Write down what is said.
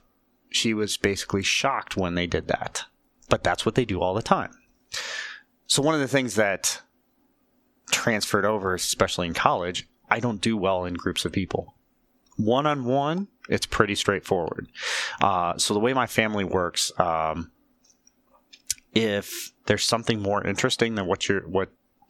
She was basically shocked when they did that, but that's what they do all the time. So, one of the things that transferred over, especially in college, I don't do well in groups of people. One on one, it's pretty straightforward. Uh, so, the way my family works um, if there's something more interesting than what, you're, what